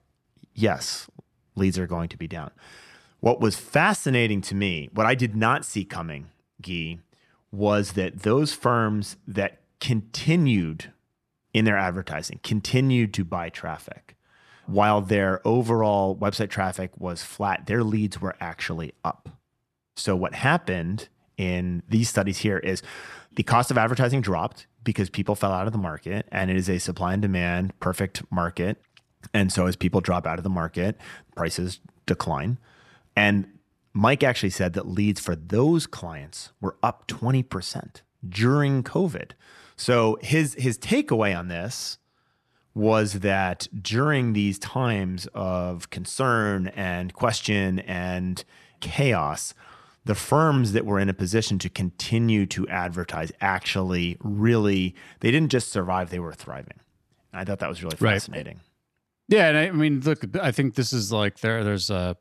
Yes, leads are going to be down. What was fascinating to me, what I did not see coming, Guy, was that those firms that continued in their advertising continued to buy traffic while their overall website traffic was flat their leads were actually up so what happened in these studies here is the cost of advertising dropped because people fell out of the market and it is a supply and demand perfect market and so as people drop out of the market prices decline and Mike actually said that leads for those clients were up 20% during COVID. So his his takeaway on this was that during these times of concern and question and chaos, the firms that were in a position to continue to advertise actually really they didn't just survive they were thriving. And I thought that was really fascinating. Right. Yeah, and I, I mean look I think this is like there there's